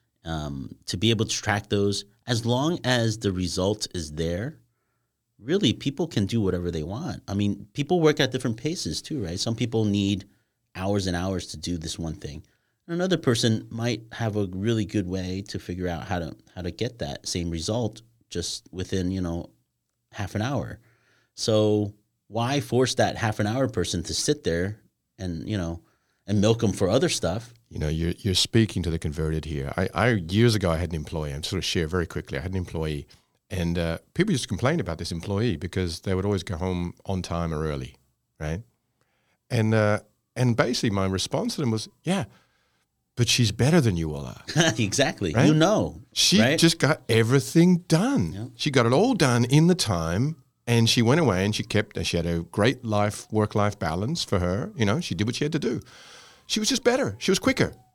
um, to be able to track those as long as the result is there really people can do whatever they want i mean people work at different paces too right some people need hours and hours to do this one thing another person might have a really good way to figure out how to how to get that same result just within you know, half an hour. So why force that half an hour person to sit there and you know and milk them for other stuff? You know, you're, you're speaking to the converted here. I, I years ago, I had an employee. I'm sort of share very quickly. I had an employee, and uh, people used to complain about this employee because they would always go home on time or early, right? And uh, and basically, my response to them was, yeah. But she's better than you all are. exactly, right? you know. She right? just got everything done. Yeah. She got it all done in the time, and she went away, and she kept, and she had a great life work life balance for her. You know, she did what she had to do. She was just better. She was quicker.